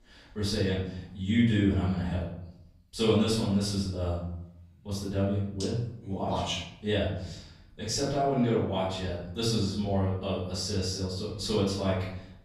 we're saying you do and i'm going to help so in this one this is the what's the w with watch, watch. yeah except i wouldn't go to watch yet this is more of a sis mm-hmm. so, so it's like